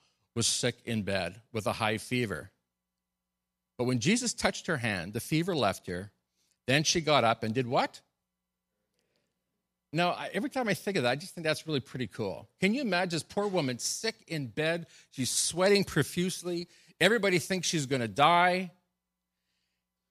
was sick in bed with a high fever. But when Jesus touched her hand, the fever left her. Then she got up and did what? Now every time I think of that, I just think that's really pretty cool. Can you imagine this poor woman sick in bed? She's sweating profusely. Everybody thinks she's going to die.